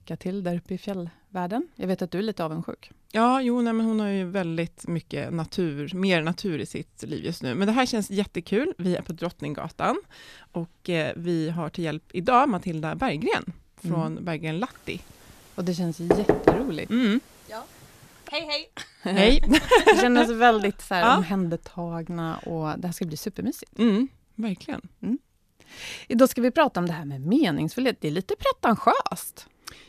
till där uppe i fjällvärlden. Jag vet att du är lite avundsjuk. Ja, jo, nej, men hon har ju väldigt mycket natur, mer natur i sitt liv just nu. Men det här känns jättekul. Vi är på Drottninggatan. Och eh, vi har till hjälp idag Matilda Berggren, från mm. Berggren Latti. Och det känns jätteroligt. Mm. Ja, Hej, hej! Hej! Det känner så väldigt ja. händetagna och det här ska bli supermysigt. Mm, verkligen. Idag mm. ska vi prata om det här med meningsfullhet. Det är lite pretentiöst.